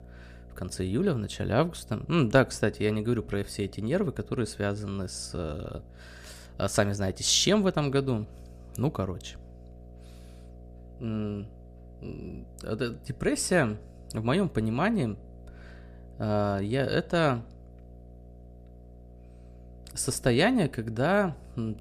в конце июля, в начале августа. Да, кстати, я не говорю про все эти нервы, которые связаны с... Сами знаете, с чем в этом году. Ну, короче депрессия, в моем понимании, я, это состояние, когда